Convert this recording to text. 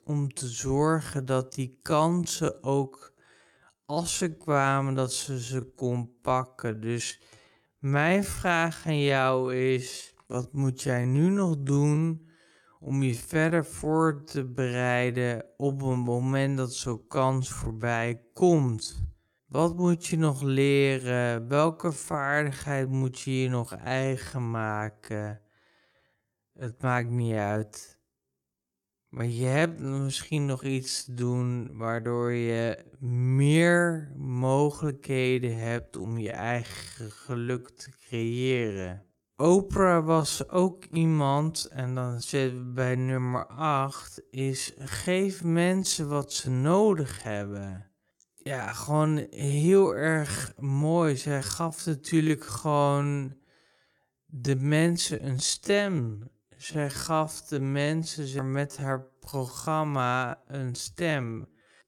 om te zorgen dat die kansen ook. Als ze kwamen dat ze ze kon pakken. Dus mijn vraag aan jou is: wat moet jij nu nog doen om je verder voor te bereiden op een moment dat zo'n kans voorbij komt? Wat moet je nog leren? Welke vaardigheid moet je je nog eigen maken? Het maakt niet uit. Maar je hebt misschien nog iets te doen waardoor je meer mogelijkheden hebt om je eigen geluk te creëren. Oprah was ook iemand, en dan zitten we bij nummer 8, is: geef mensen wat ze nodig hebben. Ja, gewoon heel erg mooi. Zij gaf natuurlijk gewoon. De mensen een stem. Zij gaf de mensen met haar programma een stem,